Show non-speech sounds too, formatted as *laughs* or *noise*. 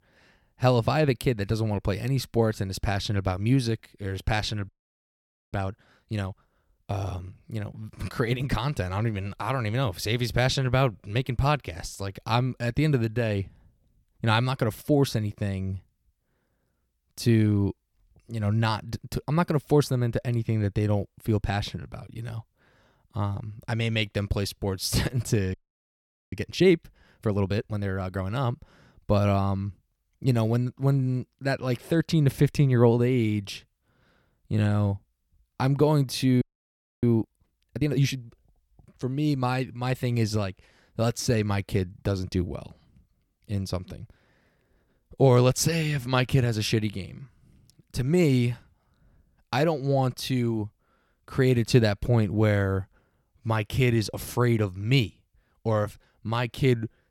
Hell, if I have a kid that doesn't want to play any sports and is passionate about music or is passionate about, you know, um, you know, creating content, I don't even, I don't even know See if he's passionate about making podcasts. Like, I'm at the end of the day, you know, I'm not going to force anything to, you know, not, to, I'm not going to force them into anything that they don't feel passionate about, you know. Um, I may make them play sports *laughs* to get in shape for a little bit when they're, uh, growing up, but, um, you know, when, when that like thirteen to fifteen year old age, you know, I'm going to at the end of the you should for me, my my thing is like, let's say my kid doesn't do well in something. Or let's say if my kid has a shitty game. To me, I don't want to create it to that point where my kid is afraid of me, or if my kid